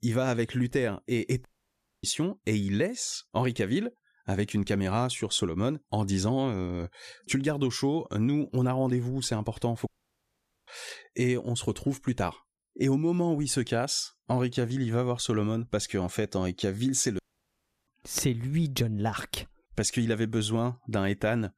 Il va avec Luther et Ethan mission et il laisse Henri Cavill. Avec une caméra sur Solomon en disant euh, Tu le gardes au chaud, nous, on a rendez-vous, c'est important, faut et on se retrouve plus tard. Et au moment où il se casse, Henri Cavill, il va voir Solomon, parce qu'en en fait, Henri Cavill, c'est le C'est lui, John Lark. Parce qu'il avait besoin d'un Ethan